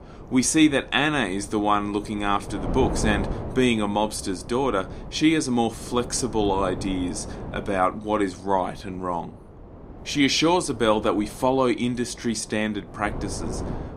We see that Anna is the one looking after the books and, being a mobster's daughter, she has a more flexible ideas about what is right and wrong. She assures Abel that we follow industry standard practices,